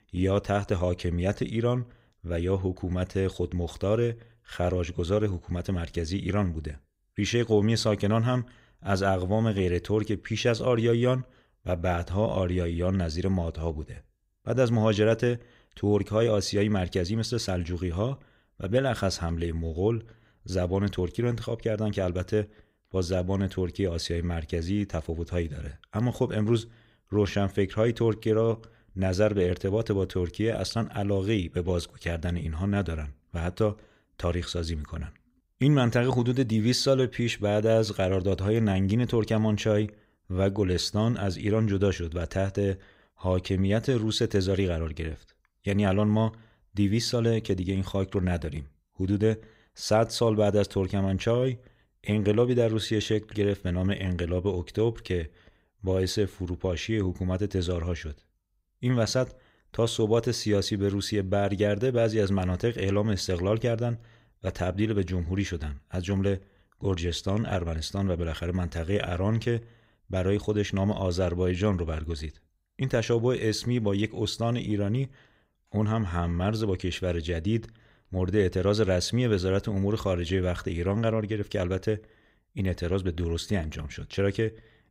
یا تحت حاکمیت ایران و یا حکومت خودمختار خراجگذار حکومت مرکزی ایران بوده ریشه قومی ساکنان هم از اقوام غیر ترک پیش از آریاییان و بعدها آریاییان نظیر مادها بوده بعد از مهاجرت ترک های آسیایی مرکزی مثل سلجوقیها، ها و از حمله مغول زبان ترکی رو انتخاب کردن که البته با زبان ترکی آسیای مرکزی تفاوت هایی داره اما خب امروز روشن فکر های ترکی را نظر به ارتباط با ترکیه اصلا علاقی به بازگو کردن اینها ندارن و حتی تاریخ سازی میکنن این منطقه حدود 200 سال پیش بعد از قراردادهای ننگین ترکمانچای و گلستان از ایران جدا شد و تحت حاکمیت روس تزاری قرار گرفت یعنی الان ما 200 ساله که دیگه این خاک رو نداریم. حدود 100 سال بعد از ترکمنچای انقلابی در روسیه شکل گرفت به نام انقلاب اکتبر که باعث فروپاشی حکومت تزارها شد. این وسط تا ثبات سیاسی به روسیه برگرده بعضی از مناطق اعلام استقلال کردند و تبدیل به جمهوری شدند. از جمله گرجستان، ارمنستان و بالاخره منطقه اران که برای خودش نام آذربایجان رو برگزید. این تشابه اسمی با یک استان ایرانی اون هم هممرز با کشور جدید مورد اعتراض رسمی وزارت امور خارجه وقت ایران قرار گرفت که البته این اعتراض به درستی انجام شد چرا